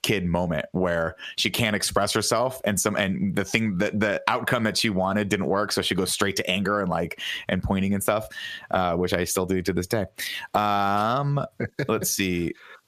kid moment where she can't express herself and some and the thing that the outcome that she wanted didn't work. so she goes straight to anger and like and pointing and stuff, uh, which I still do to this day. Um, let's see.